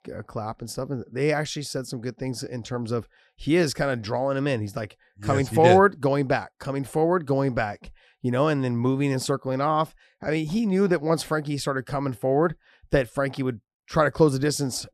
uh, clap and stuff. And they actually said some good things in terms of he is kind of drawing him in. He's like coming yes, he forward, did. going back, coming forward, going back, you know, and then moving and circling off. I mean, he knew that once Frankie started coming forward, that Frankie would try to close the distance